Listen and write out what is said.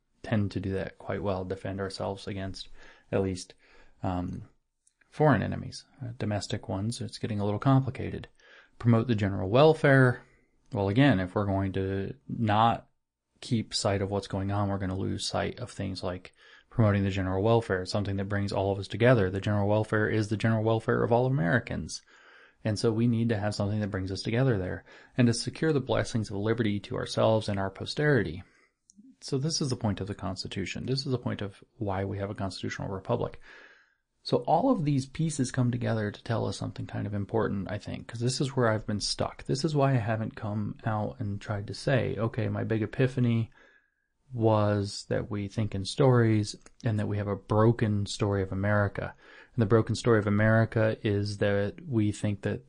Tend to do that quite well, defend ourselves against at least um, foreign enemies, uh, domestic ones. It's getting a little complicated. Promote the general welfare. Well, again, if we're going to not keep sight of what's going on, we're going to lose sight of things like promoting the general welfare, something that brings all of us together. The general welfare is the general welfare of all Americans. And so we need to have something that brings us together there. And to secure the blessings of liberty to ourselves and our posterity. So, this is the point of the Constitution. This is the point of why we have a constitutional republic. So, all of these pieces come together to tell us something kind of important, I think, because this is where I've been stuck. This is why I haven't come out and tried to say, okay, my big epiphany was that we think in stories and that we have a broken story of America. And the broken story of America is that we think that